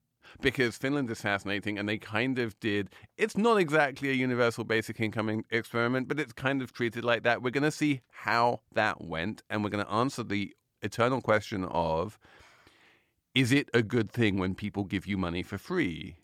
because Finland is fascinating and they kind of did it's not exactly a universal basic income experiment but it's kind of treated like that we're going to see how that went and we're going to answer the eternal question of is it a good thing when people give you money for free